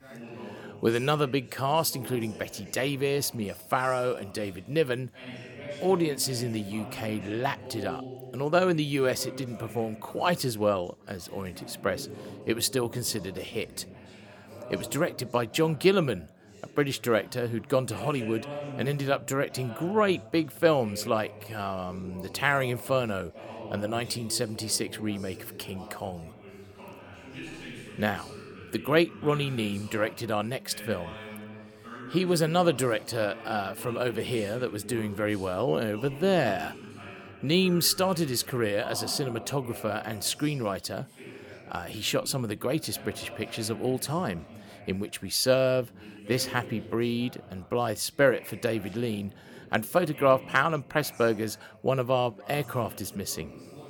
with another big cast including betty davis mia farrow and david niven Audiences in the UK lapped it up, and although in the US it didn't perform quite as well as Orient Express, it was still considered a hit. It was directed by John Gilliman, a British director who'd gone to Hollywood and ended up directing great big films like um, The Towering Inferno and the 1976 remake of King Kong. Now, the great Ronnie Neame directed our next film he was another director uh, from over here that was doing very well over there neames started his career as a cinematographer and screenwriter uh, he shot some of the greatest british pictures of all time in which we serve this happy breed and blithe spirit for david lean and photographed powell and pressburger's one of our aircraft is missing